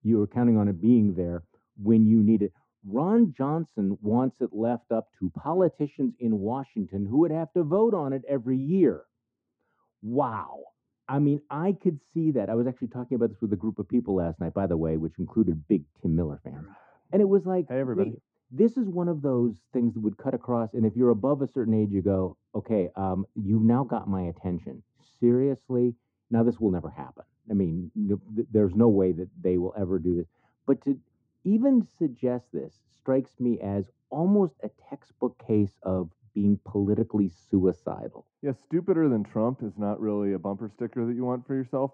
You are counting on it being there when you need it. Ron Johnson wants it left up to politicians in Washington who would have to vote on it every year. Wow, I mean, I could see that. I was actually talking about this with a group of people last night, by the way, which included big Tim Miller fans and it was like, hey, everybody, hey, this is one of those things that would cut across, and if you're above a certain age, you go, okay, um, you've now got my attention seriously, now this will never happen. I mean, th- there's no way that they will ever do this, but to even to suggest this strikes me as almost a textbook case of being politically suicidal. Yeah, stupider than Trump is not really a bumper sticker that you want for yourself.